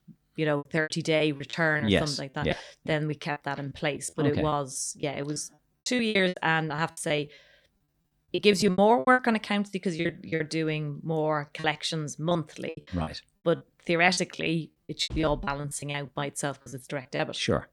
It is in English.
you know thirty day return or yes. something like that. Yeah. Then we kept that in place. But okay. it was yeah, it was two years and I have to say it gives you more work on accounts because you're you're doing more collections monthly. Right. But theoretically it should be all balancing out by itself because it's direct debit. Sure,